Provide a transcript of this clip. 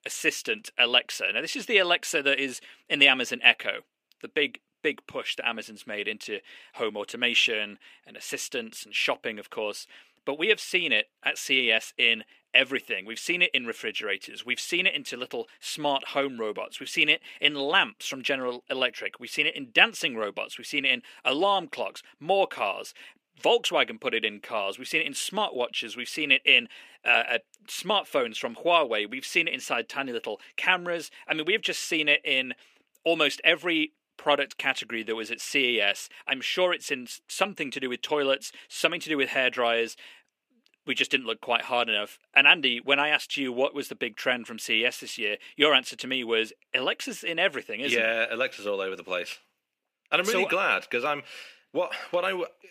assistant Alexa. Now, this is the Alexa that is in the Amazon Echo, the big, big push that Amazon's made into home automation and assistance and shopping, of course. But we have seen it at CES in. Everything. We've seen it in refrigerators. We've seen it into little smart home robots. We've seen it in lamps from General Electric. We've seen it in dancing robots. We've seen it in alarm clocks, more cars. Volkswagen put it in cars. We've seen it in smart watches We've seen it in uh, uh, smartphones from Huawei. We've seen it inside tiny little cameras. I mean, we've just seen it in almost every product category that was at CES. I'm sure it's in something to do with toilets, something to do with hair dryers. We just didn't look quite hard enough. And Andy, when I asked you what was the big trend from CES this year, your answer to me was Alexa's in everything, isn't yeah, it? Yeah, Alexa's all over the place. And I'm really so, glad because I'm what what I